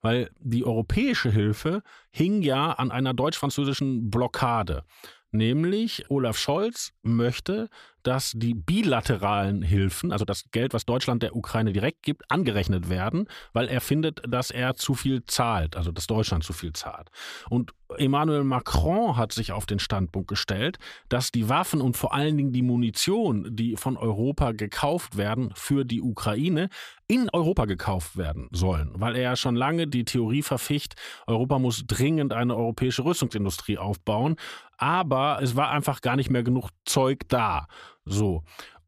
weil die europäische Hilfe hing ja an einer deutsch-französischen Blockade. Nämlich Olaf Scholz möchte, dass die bilateralen Hilfen, also das Geld, was Deutschland der Ukraine direkt gibt, angerechnet werden, weil er findet, dass er zu viel zahlt, also dass Deutschland zu viel zahlt. Und Emmanuel Macron hat sich auf den Standpunkt gestellt, dass die Waffen und vor allen Dingen die Munition, die von Europa gekauft werden für die Ukraine, in Europa gekauft werden sollen, weil er ja schon lange die Theorie verficht, Europa muss dringend eine europäische Rüstungsindustrie aufbauen. Aber es war einfach gar nicht mehr genug Zeug da. So.